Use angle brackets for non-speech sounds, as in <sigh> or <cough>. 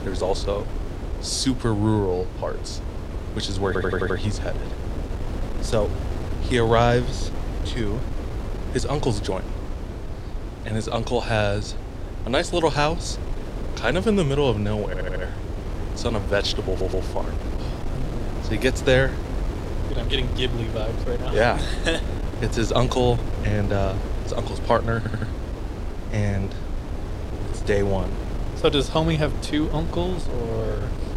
there's also super rural parts which is where he's headed so he arrives to his uncle's joint and his uncle has a nice little house kind of in the middle of nowhere it's on a vegetable farm oh. mm. so he gets there dude i'm getting ghibli vibes right now yeah <laughs> it's his uncle and uh his uncle's partner and it's day one. So, does homie have two uncles or?